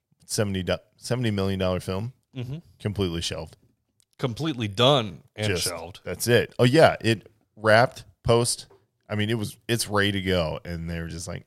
$70, $70 million dollar film mm-hmm. completely shelved, completely done and just, shelved. That's it. Oh yeah, it wrapped post. I mean, it was it's ready to go, and they were just